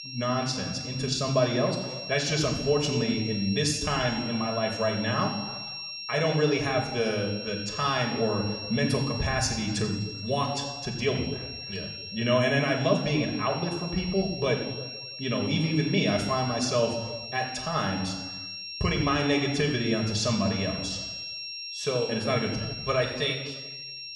nonsense into somebody else that's just unfortunately in this time in my life right now i don't really have the the time or mental capacity to want to deal with that yeah you know and, and i love being an outlet for people but you know even even me i find myself at times putting my negativity onto somebody else so and it's not a good thing but i think